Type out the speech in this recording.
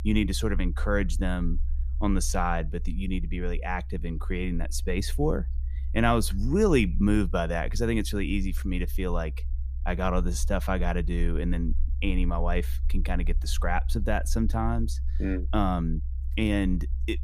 you need to sort of encourage them." on the side but that you need to be really active in creating that space for and i was really moved by that because i think it's really easy for me to feel like i got all this stuff i got to do and then annie my wife can kind of get the scraps of that sometimes mm. um, and it